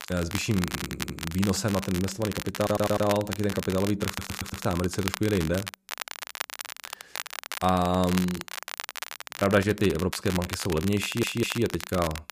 s vyšším výnosem na ten investovaný kapitál, taky ten kapitálový trh v té Americe je trošku jde jinde. A Pravda, že ty evropské banky jsou levnější a teďka